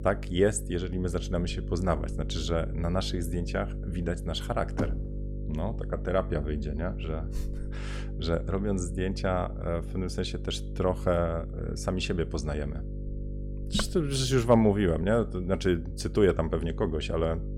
tak jest, jeżeli my zaczynamy się poznawać. Znaczy, że na naszych zdjęciach widać nasz charakter. No, taka terapia wyjdzie, nie? Że, że robiąc zdjęcia w pewnym sensie też trochę sami siebie poznajemy. To już wam mówiłem, nie? Znaczy, cytuję tam pewnie kogoś, ale